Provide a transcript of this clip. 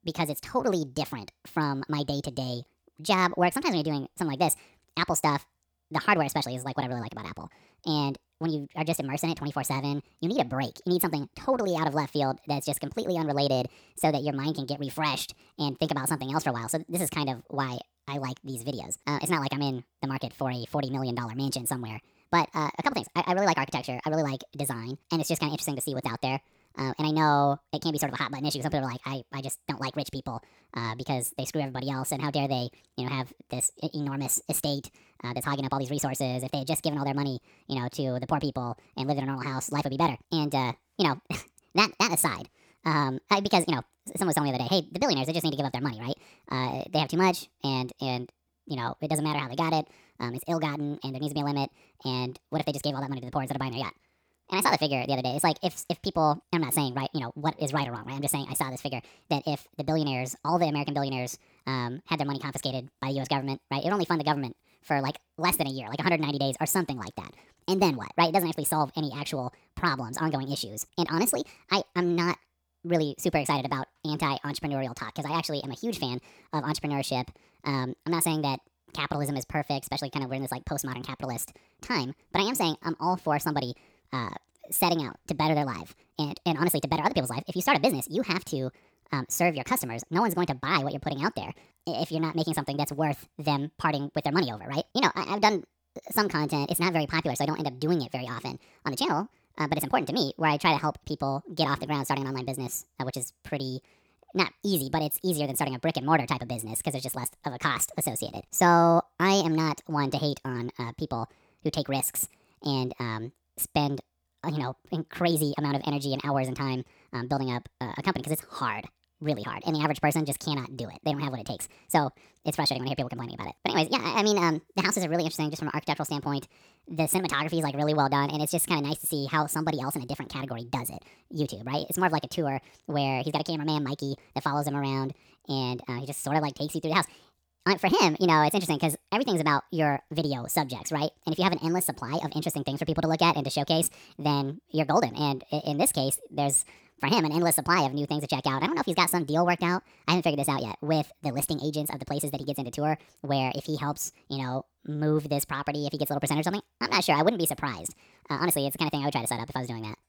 because it's totally different from my day-to-day job work. sometimes when you're doing something like this, apple stuff, the hardware especially, is like what i really like about apple. and when you are just immersed in it 24-7, you need a break. you need something totally out of left field that's just completely unrelated so that your mind can get refreshed and think about something else for a while. so th- this is kind of why i like these videos. Uh, it's not like i'm in the market for a 40 million dollar mansion somewhere but uh, a couple things I, I really like architecture I really like design and it's just kind of interesting to see what's out there uh, and I know it can be sort of a hot button issue some people are like I, I just don't like rich people uh, because they screw everybody else and how dare they you know have this enormous estate uh, that's hogging up all these resources if they had just given all their money you know to the poor people and lived in a normal house life would be better and uh you know that that aside um I, because you know someone was telling me the other day hey the billionaires they just need to give up their money right uh they have too much and and you know it doesn't matter how they got it um it's ill-gotten and there needs to be a limit and what if they just gave all that money to the poor instead of buying their yacht and i saw the figure the other day it's like if if people and i'm not saying right you know what is right or wrong right i'm just saying i saw this figure that if the billionaires all the american billionaires um, had their money confiscated by the us government right it would only fund the government for like less than a year like 190 days or something like that and then what right it doesn't actually solve any actual problems ongoing issues and honestly i i'm not really super excited about anti-entrepreneurial talk because I actually am a huge fan of entrepreneurship. Um, I'm not saying that capitalism is perfect, especially kind of we're in this like postmodern capitalist time, but I am saying I'm all for somebody uh, setting out to better their life and and honestly to better other people's life. If you start a business, you have to um, serve your customers. No one's going to buy what you're putting out there. If you're not making something that's worth them parting with their money over, right? You know, I, I've done some content. It's not very popular, so I don't end up doing it very often on the channel, uh, but it's important to me where I try to help people get off the ground starting an online business, uh, which is pretty not easy, but it's easier than starting a brick and mortar type of business because there's just less of a cost associated. So I am not one to hate on uh, people. Who take risks and um, spend, uh, you know, crazy amount of energy and hours and time um, building up uh, a company because it's hard, really hard, and the average person just cannot do it. They don't have what it takes, so it's frustrating when I hear people complaining about it. But anyways, yeah, I, I mean, um, the houses are really interesting just from an architectural standpoint. The cinematography is like really well done, and it's just kind of nice to see how somebody else in a different category does it. YouTube, right? It's more of like a tour where he's got a cameraman, Mikey, that follows him around and uh, he just sort of like takes you through the house. For him, you know, it's interesting because everything's about your video subjects, right? And if you have an endless supply of interesting things for people to look at and to showcase, then you're golden. And in this case, there's for him an endless supply of new things to check out. I don't know if he's got some deal worked out I haven't figured this out yet with the listing agents of the places that he gets into tour. Where if he helps, you know, move this property, if he gets a little percentage or something, I'm not sure. I wouldn't be surprised. Uh, honestly, it's the kind of thing I would try to set up if I was doing that.